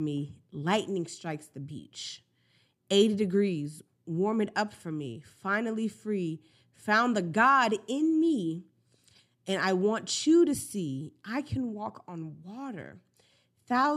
me. Lightning strikes the beach. 80 degrees, warm it up for me. Finally free, found the God in me. And I want you to see I can walk on water.